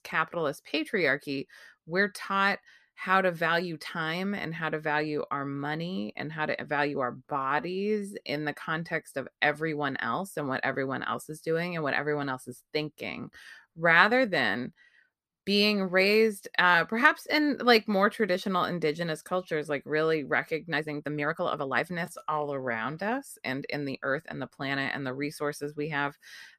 capitalist patriarchy, we're taught how to value time and how to value our money and how to value our bodies in the context of everyone else and what everyone else is doing and what everyone else is thinking rather than. Being raised uh, perhaps in like more traditional indigenous cultures, like really recognizing the miracle of aliveness all around us and in the earth and the planet and the resources we have.